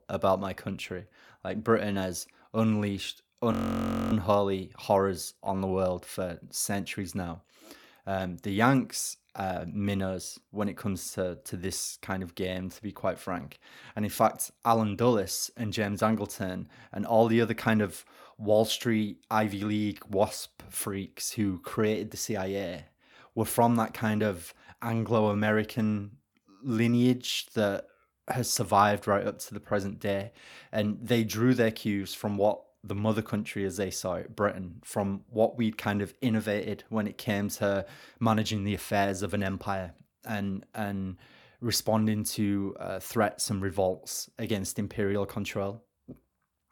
about my country like britain has unleashed unholy horrors on the world for centuries now um, the yanks minnows when it comes to, to this kind of game to be quite frank and in fact alan dulles and james angleton and all the other kind of Wall Street Ivy League wasp freaks who created the CIA were from that kind of Anglo-American lineage that has survived right up to the present day and they drew their cues from what the mother country as they saw it Britain from what we'd kind of innovated when it came to managing the affairs of an empire and and responding to uh, threats and revolts against imperial control